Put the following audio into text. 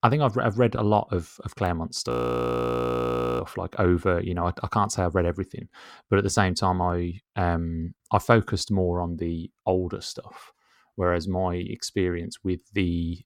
I think I've, I've read a lot of, of Claremont's stuff, like over. You know, I, I can't say I've read everything, but at the same time, I um, I focused more on the older stuff. Whereas my experience with the